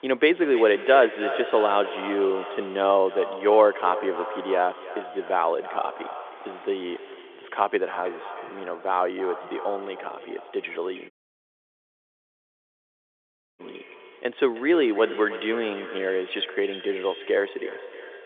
you know basically what it does is it just allows you to know that your copy of the PDF is the valid copy. Is the the copy that has, you know, value. It's the only copy. It's digitally unique. And so really what we're doing here is just creating digital scarcity.